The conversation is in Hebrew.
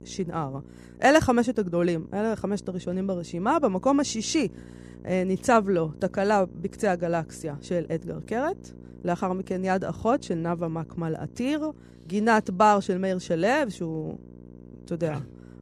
שנער. אלה חמשת הגדולים, אלה חמשת הראשונים ברשימה. במקום השישי ניצב לו תקלה בקצה הגלקסיה של אדלר קרת, לאחר מכן יד אחות של נאוה מקמל עתיר, גינת בר של מאיר שלו, שהוא, אתה יודע.